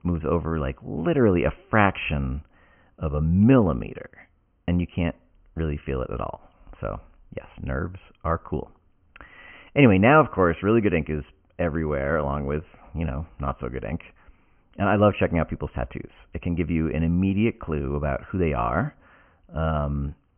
moves over like literally a fraction of a millimeter, and you can't really feel it at all. So, yes, nerves are cool. Anyway, now of course, really good ink is everywhere along with, you know, not so good ink. And I love checking out people's tattoos. It can give you an immediate clue about who they are. Um,